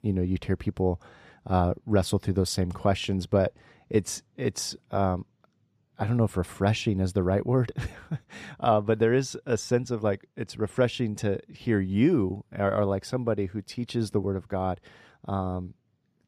you know you'd hear people uh wrestle through those same questions but it's it's um i don't know if refreshing is the right word uh, but there is a sense of like it's refreshing to hear you or, or like somebody who teaches the word of god um,